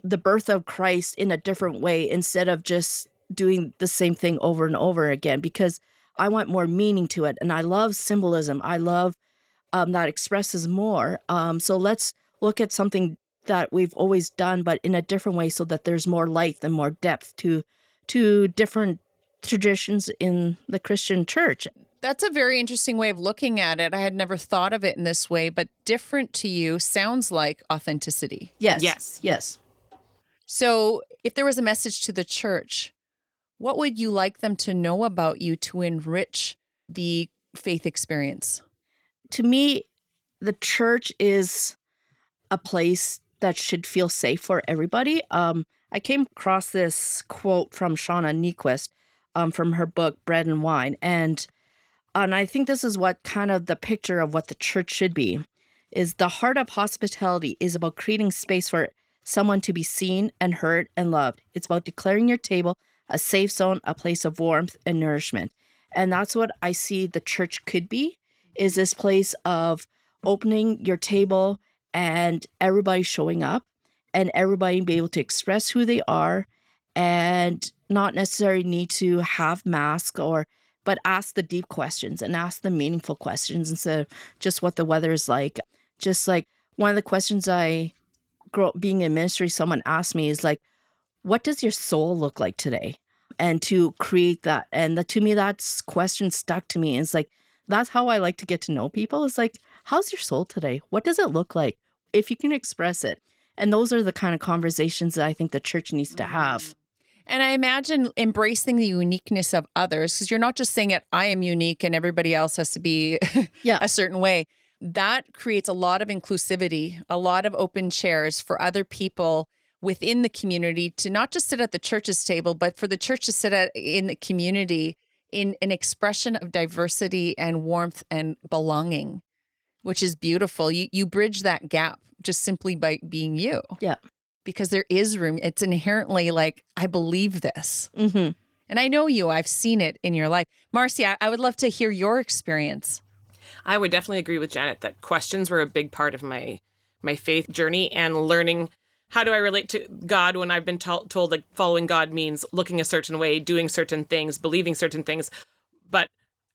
the birth of Christ in a different way instead of just doing the same thing over and over again. Because I want more meaning to it, and I love symbolism. I love um, that expresses more. Um, so let's look at something that we've always done, but in a different way, so that there's more life and more depth to to different. Traditions in the Christian church. That's a very interesting way of looking at it. I had never thought of it in this way, but different to you sounds like authenticity. Yes. Yes. Yes. So, if there was a message to the church, what would you like them to know about you to enrich the faith experience? To me, the church is a place that should feel safe for everybody. Um, I came across this quote from Shauna Niequist. Um, from her book *Bread and Wine*, and and I think this is what kind of the picture of what the church should be is the heart of hospitality is about creating space for someone to be seen and heard and loved. It's about declaring your table a safe zone, a place of warmth and nourishment, and that's what I see the church could be is this place of opening your table and everybody showing up and everybody be able to express who they are and not necessarily need to have mask or but ask the deep questions and ask the meaningful questions instead of just what the weather is like just like one of the questions i grew up being in ministry someone asked me is like what does your soul look like today and to create that and the, to me that's question stuck to me it's like that's how i like to get to know people It's like how's your soul today what does it look like if you can express it and those are the kind of conversations that i think the church needs mm-hmm. to have and I imagine embracing the uniqueness of others because you're not just saying it. I am unique, and everybody else has to be yeah. a certain way. That creates a lot of inclusivity, a lot of open chairs for other people within the community to not just sit at the church's table, but for the church to sit at, in the community in an expression of diversity and warmth and belonging, which is beautiful. You you bridge that gap just simply by being you. Yeah because there is room it's inherently like i believe this mm-hmm. and i know you i've seen it in your life marcia i would love to hear your experience i would definitely agree with janet that questions were a big part of my my faith journey and learning how do i relate to god when i've been t- told that like, following god means looking a certain way doing certain things believing certain things but